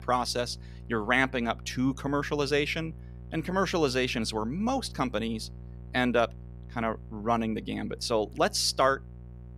process, you're ramping up to commercialization. And commercialization is where most companies end up kind of running the gambit. So, let's start